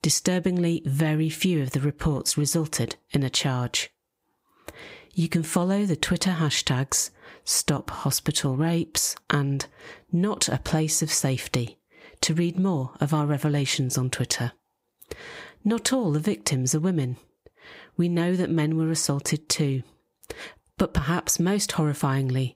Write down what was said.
Disturbingly, very few of the reports resulted in a charge. You can follow the Twitter hashtags stop hospital rapes and not a place of safety to read more of our revelations on Twitter. Not all the victims are women. We know that men were assaulted too. But perhaps most horrifyingly,